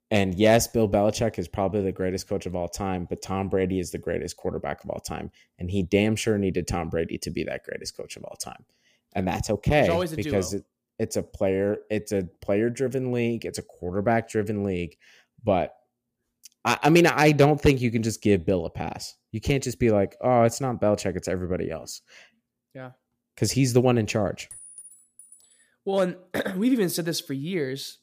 and yes bill belichick is probably the greatest coach of all time but tom brady is the greatest quarterback of all time and he damn sure needed tom brady to be that greatest coach of all time and that's okay it's always a because it, it's a player it's a player driven league it's a quarterback driven league but I, I mean i don't think you can just give bill a pass you can't just be like oh it's not belichick it's everybody else yeah because he's the one in charge well, and we've even said this for years